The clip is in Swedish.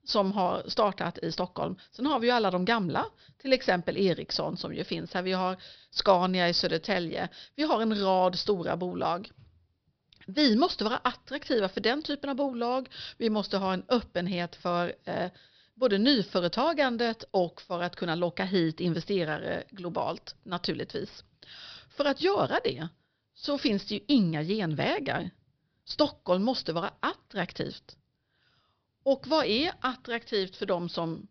som har startat i Stockholm. Sen har vi ju alla de gamla. Till exempel Ericsson som ju finns här. Vi har Scania i Södertälje. Vi har en rad stora bolag. Vi måste vara attraktiva för den typen av bolag. Vi måste ha en öppenhet för både nyföretagandet och för att kunna locka hit investerare globalt naturligtvis. För att göra det så finns det ju inga genvägar. Stockholm måste vara attraktivt. Och vad är attraktivt för de som